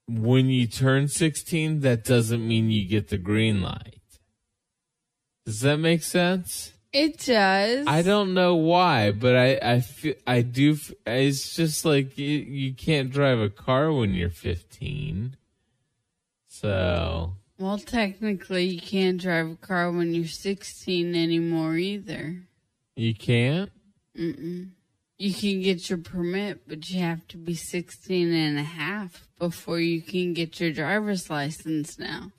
when you turn sixteen, that doesn't mean you get the green light. Does that make sense? It does. I don't know why, but I feel. I, I do. It's just like you can't drive a car when you're fifteen. So well, technically, you can't drive a car when you're sixteen anymore either. You can't. Mm-mm you can get your permit but you have to be 16 and a half before you can get your driver's license now